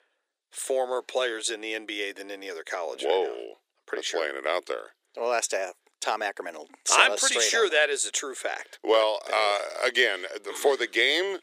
former players in the NBA than any other college. Whoa, right now. I'm pretty playing sure. it out there. The we'll last ask that. Tom Ackerman. I'm pretty sure that, that is a true fact. Well, but, uh, uh, again, for the game,